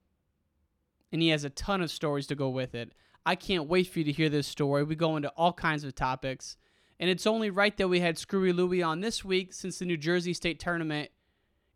and he has a ton of stories to go with it i can't wait for you to hear this story we go into all kinds of topics and it's only right that we had Screwy Louie on this week since the New Jersey State tournament